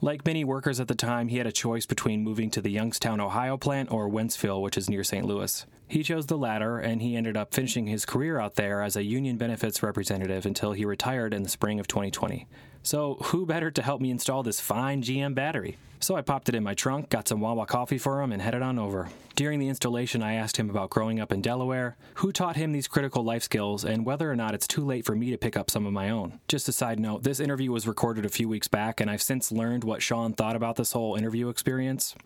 Like many workers at the time, he had a choice between moving to the Youngstown, Ohio plant or Wentzville, which is near St. Louis. He chose the latter and he ended up finishing his career out there as a union benefits representative until he retired in the spring of 2020. So, who better to help me install this fine GM battery? So, I popped it in my trunk, got some Wawa coffee for him, and headed on over. During the installation, I asked him about growing up in Delaware, who taught him these critical life skills, and whether or not it's too late for me to pick up some of my own. Just a side note this interview was recorded a few weeks back, and I've since learned what Sean thought about this whole interview experience.